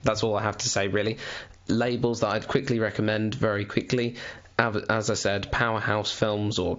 that's all I have to say really. Labels that I'd quickly recommend very quickly. As I said, Powerhouse Films or